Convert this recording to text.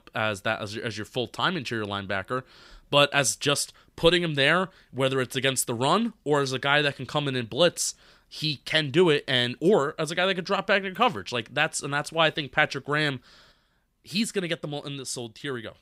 as that as as your full time interior linebacker. But as just putting him there, whether it's against the run or as a guy that can come in and blitz, he can do it. And, or as a guy that can drop back in coverage. Like, that's, and that's why I think Patrick Graham, he's going to get the most in this. So, here we go.